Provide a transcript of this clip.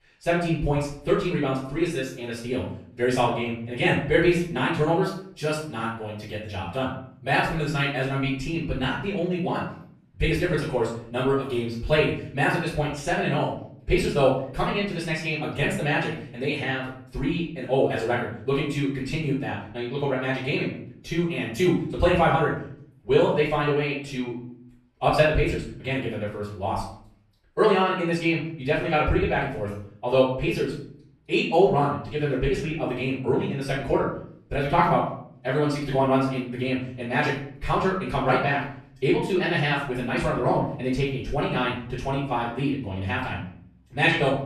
17 points, 13 rebounds, three assists, and a steal. Very solid game. And again, Bear to Beast, nine turnovers, just not going to get the job done. Mavs come into this night as an unbeaten team, but not the only one biggest difference of course number of games played Mavs at this point 7 and 0 Pacers though coming into this next game against the Magic and they have 3 and 0 as a record looking to continue that now you look over at Magic Gaming 2 and 2 so playing 500 will they find a way to upset the Pacers again and give them their first loss early on in this game you definitely got a pretty good back and forth Although Pacers 8 0 run to give them their biggest lead of the game early in the second quarter. But as we talked about, everyone seems to go on runs in the game, and Magic counter and come right back, able to end the half with a nice run of their own, and they take a 29 25 lead going into halftime. Magic, though,